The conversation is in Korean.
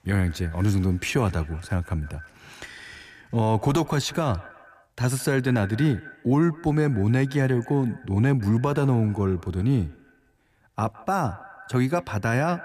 영양제 어느 정도는 필요하다고 생각합니다. 어 고덕화 씨가 다섯 살된 아들이 올봄에 모내기 하려고 논에 물 받아 놓은 걸 보더니 아빠 저기가 바다야